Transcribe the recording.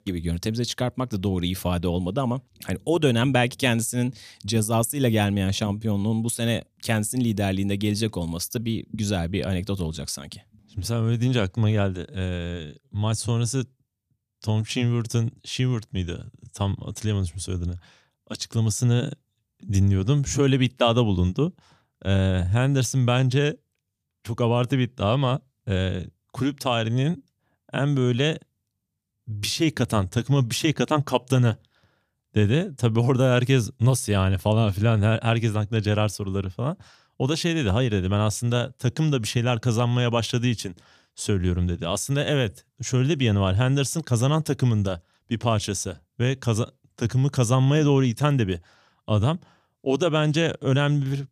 gibi görünüyor. Temize çıkartmak da doğru ifade olmadı ama hani o dönem belki kendisinin cezasıyla gelmeyen şampiyonluğun bu sene kendisinin liderliğinde gelecek olması da bir güzel bir anekdot olacak sanki. Şimdi sen öyle deyince aklıma geldi. E, maç sonrası Tom Sheenwurt'ın Sheenwurt mıydı? Tam hatırlayamadım şimdi söylediğini. Açıklamasını dinliyordum. Şöyle bir iddiada bulundu. E, Henderson bence çok abartı bir iddia ama e, kulüp tarihinin en böyle bir şey katan takıma bir şey katan kaptanı dedi. Tabi orada herkes nasıl yani falan filan herkes nankör Cerrah soruları falan. O da şey dedi. Hayır dedi. Ben aslında takım da bir şeyler kazanmaya başladığı için söylüyorum dedi. Aslında evet. Şöyle de bir yanı var. Henderson kazanan takımında bir parçası ve kaza- takımı kazanmaya doğru iten de bir adam. O da bence önemli bir